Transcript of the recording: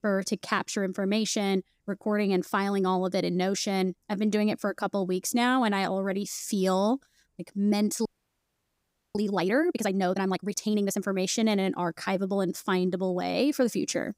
to capture information, recording and filing all of it in Notion. I've been doing it for a couple of weeks now and I already feel like mentally lighter because I know that I'm like retaining this information in an archivable and findable way for the future.